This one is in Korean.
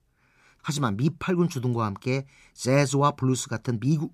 하지만 미팔군 주둥과 함께 재즈와 블루스 같은 미국